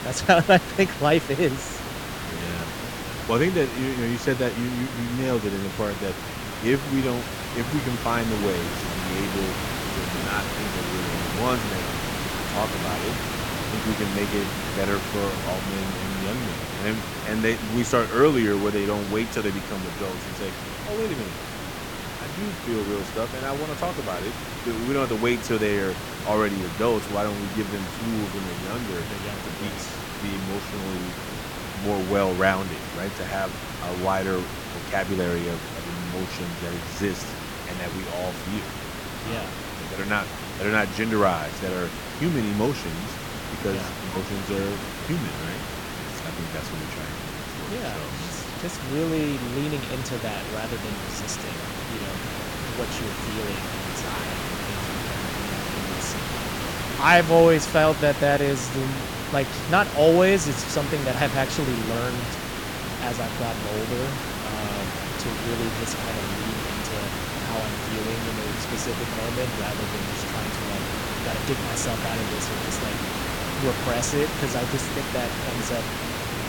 that's how I think life is yeah well i think that you you, know, you said that you you you nailed it in the part that if we don't if we can find the ways to be able to not think that we're the only ones and that we can talk about it I think we can make it better for all men and young men, and and they, we start earlier where they don't wait till they become adults and say, "Oh, wait a minute, I do feel real stuff, and I want to talk about it." We, we don't have to wait till they are already adults. Why don't we give them tools when they're younger? they younger, to yes, be, to be emotionally more well-rounded, right? To have a wider vocabulary of, of emotions that exist and that we all feel, yeah, um, that, that are not that are not genderized, that are human emotions. Because yeah. emotions are human, right? I think that's what we try and do in this work. Yeah, so. just just really leaning into that rather than resisting. You know, yeah. what you're feeling inside and things like that. I mean, I think it's. I've always felt that that is the like not always. It's something that I've actually learned as I've gotten older um, to really just kind of lean into how I'm feeling in a specific moment rather than yeah. just trying to like gotta dig myself out of this or just like repress it. Cause I just think that ends up